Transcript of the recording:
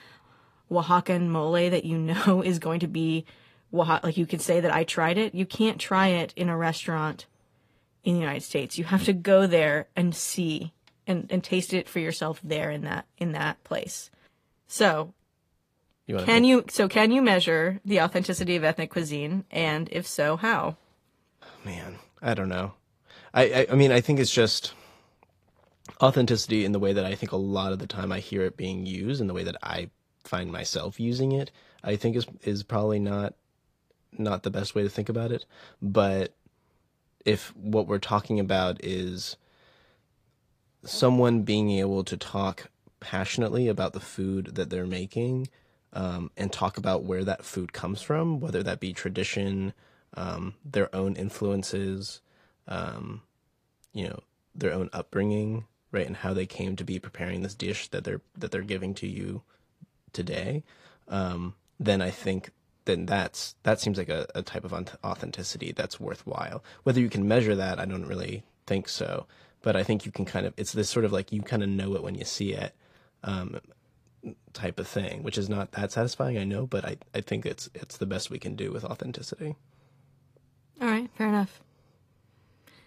Oaxacan mole that you know is going to be Oax- like you could say that I tried it. you can't try it in a restaurant in the United States. You have to go there and see and and taste it for yourself there in that in that place. So you can meet? you so can you measure the authenticity of ethnic cuisine and if so, how? Oh, man, I don't know I, I I mean I think it's just authenticity in the way that I think a lot of the time I hear it being used and the way that I find myself using it, I think is is probably not not the best way to think about it. But if what we're talking about is someone being able to talk passionately about the food that they're making um, and talk about where that food comes from, whether that be tradition, um, their own influences,, um, you know, their own upbringing, Right and how they came to be preparing this dish that they're that they're giving to you today um, then I think then that's that seems like a, a type of authenticity that's worthwhile whether you can measure that I don't really think so but I think you can kind of it's this sort of like you kind of know it when you see it um, type of thing which is not that satisfying I know but I, I think it's it's the best we can do with authenticity All right fair enough